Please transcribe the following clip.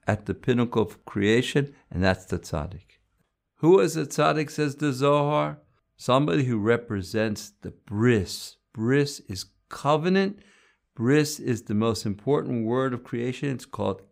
at the pinnacle of creation, and that's the tzadik. Who is the tzadik? says the zohar. Somebody who represents the bris. Bris is covenant. Bris is the most important word of creation. It's called